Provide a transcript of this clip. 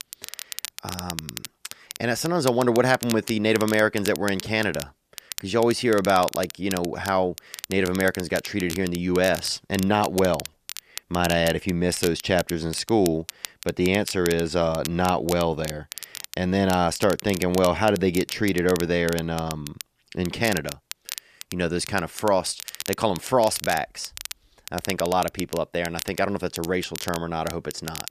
um, and I, sometimes I wonder what happened with the Native Americans that were in Canada, because you always hear about like you know how Native Americans got treated here in the US and not well. Might I add if you missed those chapters in school, but the answer is uh, not well there. And then I start thinking, well, how did they get treated over there in, um, in Canada? You know those kind of frost they call them frostbacks. I think a lot of people up there, and I think, I don't know if that's a racial term or not. I hope it's not.